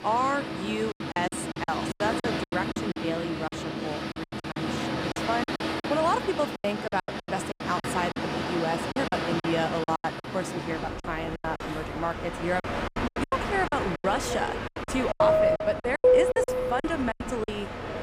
RUSL. So that's a direction. Daily Russia Bull three times shares fund. When a lot of people think about investing outside of the US, you hear about India a lot. Of course, you hear about China, emerging markets, Europe. You don't hear about Russia too often, but there is this fundamentally